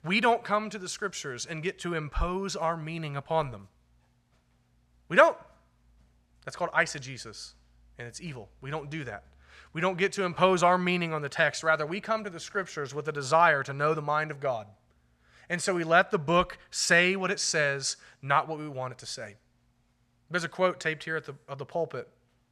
We don't come to the scriptures and get to impose our meaning upon them, we don't. That's called eisegesis, and it's evil. We don't do that. We don't get to impose our meaning on the text. Rather, we come to the scriptures with a desire to know the mind of God. And so we let the book say what it says, not what we want it to say. There's a quote taped here at the, of the pulpit